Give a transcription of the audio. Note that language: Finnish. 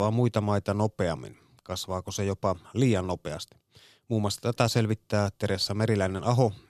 muita maita nopeammin. Kasvaako se jopa liian nopeasti? Muun muassa tätä selvittää Teressa Meriläinen Aho.